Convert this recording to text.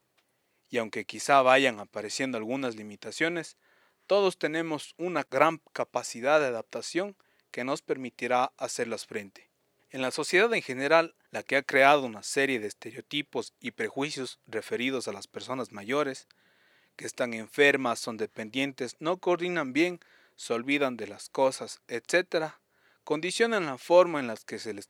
Y aunque quizá vayan apareciendo algunas limitaciones, todos tenemos una gran capacidad de adaptación que nos permitirá hacerlas frente. En la sociedad en general, la que ha creado una serie de estereotipos y prejuicios referidos a las personas mayores, que están enfermas, son dependientes, no coordinan bien, se olvidan de las cosas, etc condicionan la forma en la que se les